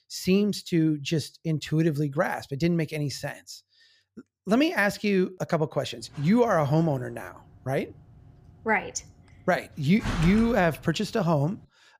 seems to just intuitively grasp. It didn't make any sense. Let me ask you a couple questions. You are a homeowner now, right? Right. Right. You you have purchased a home.